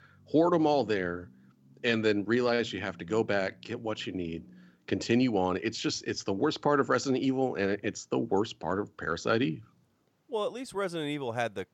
hoard them all there, and then realize you have to go back, get what you need, continue on. It's just, it's the worst part of Resident Evil and it's the worst part of Parasite Eve. Well, at least Resident Evil had the